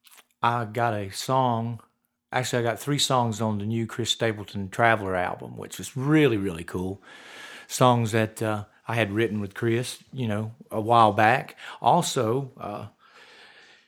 I got a song Actually, I got three songs on the new Chris Stapleton Traveler album, which is really, really cool. Songs that uh, I had written with Chris, you know, a while back. Also, uh,